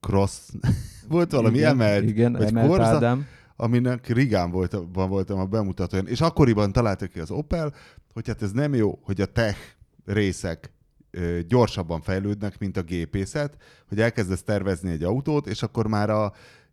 Cross, volt valami igen, emelt, igen, vagy Corsa, aminek rigán volt, van, voltam a bemutatója, és akkoriban találtak ki az Opel, hogy hát ez nem jó, hogy a tech részek gyorsabban fejlődnek, mint a gépészet, hogy elkezdesz tervezni egy autót, és akkor már a, a,